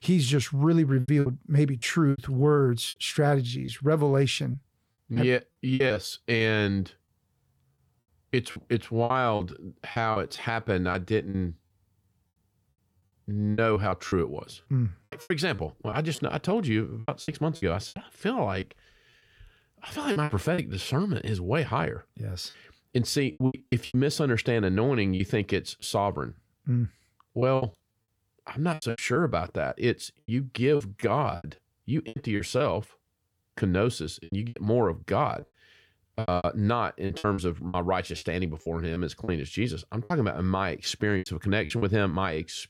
he's just really revealed maybe truth, words, strategies, revelation? Have, yeah. Yes, and it's it's wild how it's happened. I didn't know how true it was. Mm. Like for example, I just I told you about six months ago. I said I feel like I feel like my prophetic discernment is way higher. Yes. And see, we—if you misunderstand anointing, you think it's sovereign. Mm. Well, I'm not so sure about that. It's you give God, you empty yourself, kenosis, and you get more of God. Uh, not in terms of my righteous standing before Him as clean as Jesus. I'm talking about my experience of connection with Him, my